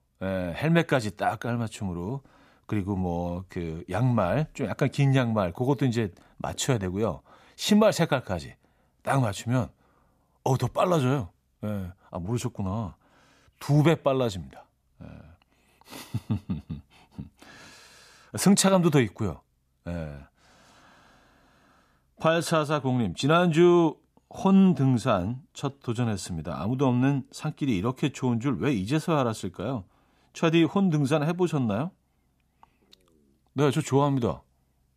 헬멧까지 딱 깔맞춤으로 그리고 뭐그 양말 좀 약간 긴 양말 그것도 이제 맞춰야 되고요. 신발 색깔까지 딱 맞추면 어더 빨라져요. 예. 아 모르셨구나. 두배 빨라집니다. 예. 승차감도 더 있고요. 예. 팔사사 공님 지난주 혼등산 첫 도전했습니다. 아무도 없는 산길이 이렇게 좋은 줄왜 이제서 알았을까요? 차디 혼등산 해보셨나요? 네, 저 좋아합니다.